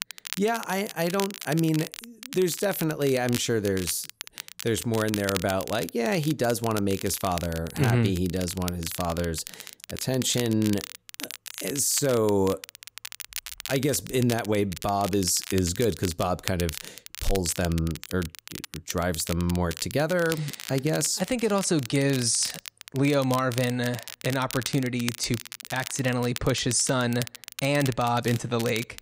Yeah, I I don't I mean there's definitely I'm sure there's there's more in there about like yeah, he does want to make his father mm-hmm. happy. He does want his father's attention. So I guess in that way Bob is is good cuz Bob kind of pulls them or drives them more together, I guess. I think it also gives Leo Marvin an opportunity to accidentally push his son and Bob into the lake,